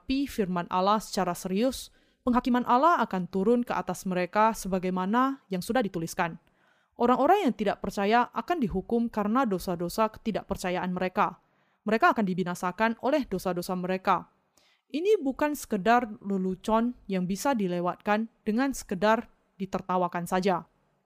firman Allah secara serius. Penghakiman Allah akan turun ke atas mereka sebagaimana yang sudah dituliskan. Orang-orang yang tidak percaya akan dihukum karena dosa-dosa ketidakpercayaan mereka. Mereka akan dibinasakan oleh dosa-dosa mereka. Ini bukan sekedar lelucon yang bisa dilewatkan dengan sekedar ditertawakan saja.